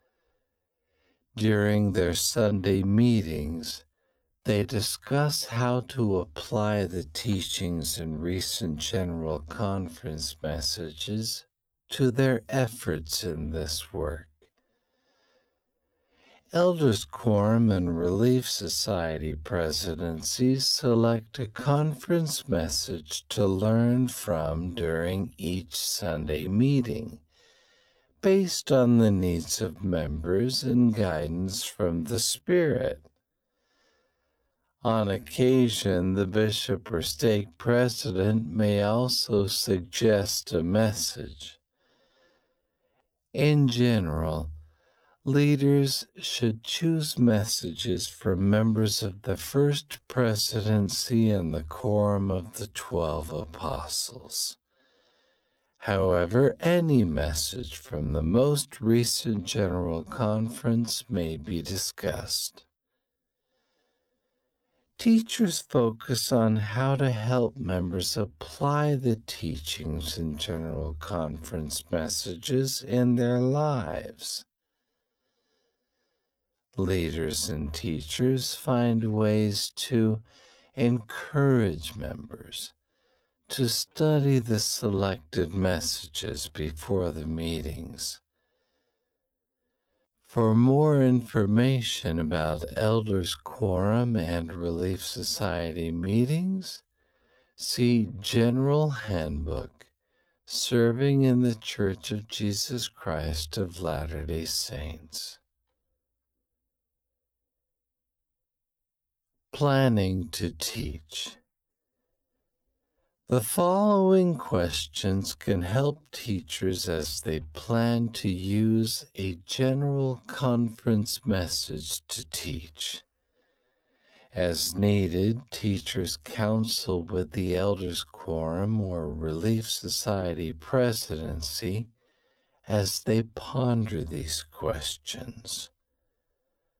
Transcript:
during their sunday meetings they discuss how to apply the teachings in recent general conference messages to their efforts in this work elders quorum and relief society presidencies select a conference message to learn from during each sunday meeting based on the needs of members and guidance from the spirit on occasion the bishop or stake president may also suggest a message. In general, leaders should choose messages from members of the First Presidency and the quorum of the 12 Apostles. However, any message from the most recent General Conference may be discussed. Teachers focus on how to help members apply the teachings in General Conference messages in their lives. Leaders and teachers find ways to encourage members to study the selected messages before the meetings. For more information about Elders Quorum and Relief Society meetings, see General Handbook Serving in the Church of Jesus Christ of Latter day Saints. Planning to Teach The following questions can help teachers as they plan to use a general conference message to teach. As needed, teachers counsel with the Elders Quorum or Relief Society Presidency as they ponder these questions.